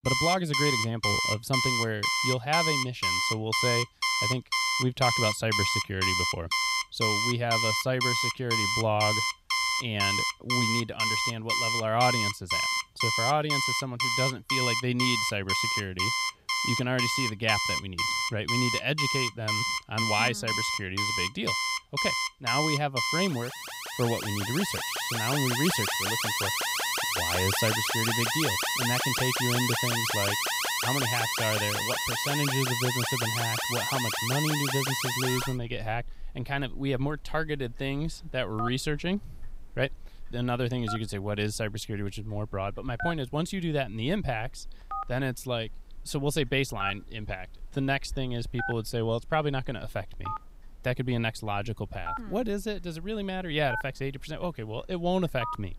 But a blog is a great example of something where you'll have a mission. So we'll say, I think we've talked about cybersecurity before. So we have a cybersecurity blog and we need to understand what level our audience is at so if our audience is someone who doesn't feel like they need cybersecurity you can already see the gap that we need right we need to educate them on why mm-hmm. cybersecurity is a big deal okay now we have a framework for what we need to research so now when we research we're looking for why is cybersecurity a big deal and that can take you into things like how many hacks are there what percentages of business have been hacked what how much money do businesses lose when they get hacked and kind of we have more targeted things that we're researching Right. Another thing is you could say, what is cybersecurity, which is more broad. But my point is, once you do that in the impacts, then it's like, so we'll say baseline impact. The next thing is, people would say, well, it's probably not going to affect me. That could be a next logical path. Hmm. What is it? Does it really matter? Yeah, it affects 80%. Okay. Well, it won't affect me.